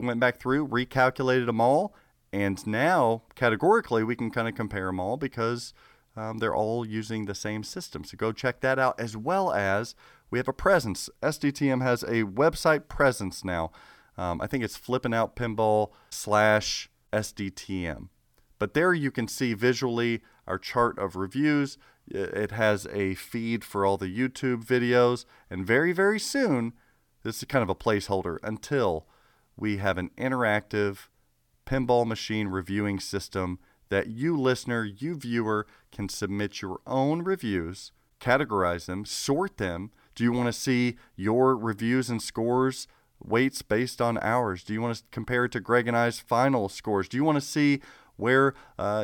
went back through recalculated them all and now categorically we can kind of compare them all because um, they're all using the same system so go check that out as well as we have a presence sdtm has a website presence now um, i think it's flipping out pinball slash sdtm but there you can see visually our chart of reviews it has a feed for all the youtube videos and very very soon this is kind of a placeholder until we have an interactive pinball machine reviewing system that you listener you viewer can submit your own reviews categorize them sort them do you want to see your reviews and scores weights based on hours do you want to compare it to greg and i's final scores do you want to see where uh